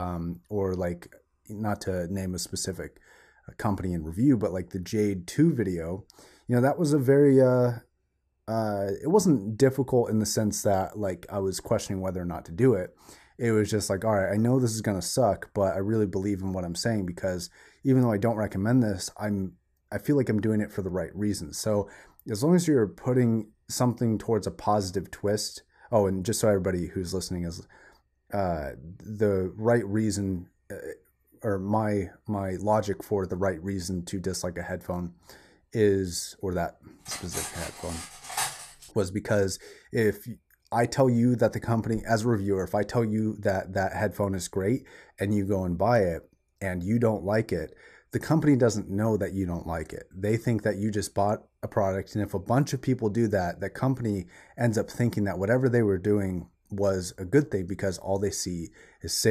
or like not to name a specific company in review but like the jade 2 video you know that was a very uh uh it wasn't difficult in the sense that like i was questioning whether or not to do it it was just like all right i know this is going to suck but i really believe in what i'm saying because even though i don't recommend this i'm i feel like i'm doing it for the right reason so as long as you're putting something towards a positive twist oh and just so everybody who's listening is uh the right reason uh, or my my logic for the right reason to dislike a headphone is or that specific headphone was because if i tell you that the company as a reviewer if i tell you that that headphone is great and you go and buy it and you don't like it the company doesn't know that you don't like it they think that you just bought a product and if a bunch of people do that the company ends up thinking that whatever they were doing was a good thing because all they see is